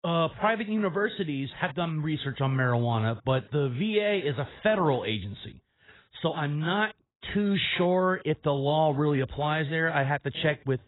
uh, private universities have done research on marijuana but the VA is a federal agency. So I'm not too sure if the law really applies there. I'd have to check with